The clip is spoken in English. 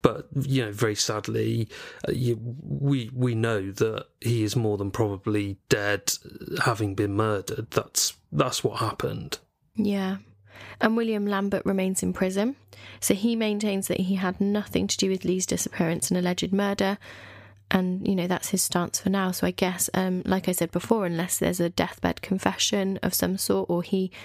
But you know, very sadly, you, we we know that he is more than probably dead, having been murdered. That's that's what happened. Yeah. And William Lambert remains in prison. So he maintains that he had nothing to do with Lee's disappearance and alleged murder. And, you know, that's his stance for now. So I guess, um, like I said before, unless there's a deathbed confession of some sort or he,